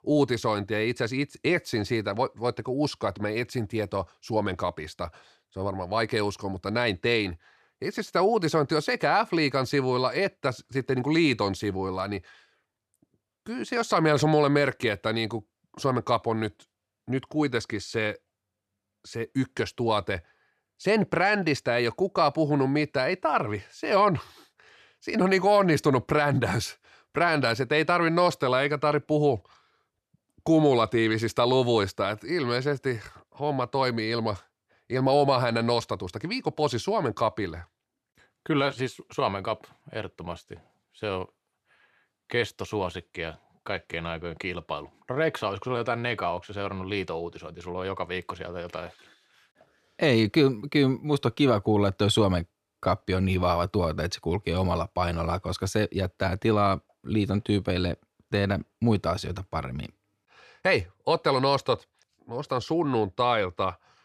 uutisointia ja itse asiassa it, etsin siitä, voitteko uskoa, että mä etsin tieto Suomen kapista. Se on varmaan vaikea uskoa, mutta näin tein. Itse asiassa sitä uutisointia sekä F-liikan sivuilla että sitten liiton sivuilla, niin kyllä se jossain mielessä on mulle merkki, että niin kuin Suomen Cup on nyt, nyt kuitenkin se, se ykköstuote. Sen brändistä ei ole kukaan puhunut mitään, ei tarvi, se on. Siinä on niin onnistunut brändäys, brändäys että ei tarvi nostella eikä tarvi puhua kumulatiivisista luvuista. Että ilmeisesti homma toimii ilman ilma omaa hänen nostatustakin. Viikko posi Suomen kapille. Kyllä siis Suomen kap, ehdottomasti. Se on kesto suosikki ja kaikkien aikojen kilpailu. Reksa, olisiko sinulla jotain negaa? seurannut Liiton uutisointi? Sulla on joka viikko sieltä jotain. Ei, kyllä, kyllä on kiva kuulla, että tuo Suomen kappi on niin vaava tuote, että se kulkee omalla painolla, koska se jättää tilaa liiton tyypeille tehdä muita asioita paremmin. Hei, ottelun ostot. sunnun sunnuntailta.